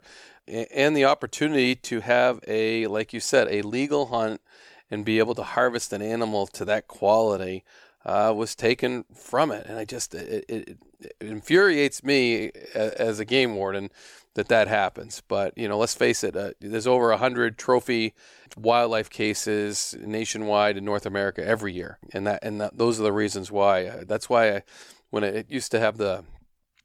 and the opportunity to have a like you said a legal hunt and be able to harvest an animal to that quality. Uh, was taken from it, and I just it, it, it infuriates me a, as a game warden that that happens. But you know, let's face it, uh, there's over a hundred trophy wildlife cases nationwide in North America every year, and that and that, those are the reasons why. Uh, that's why I, when it, it used to have the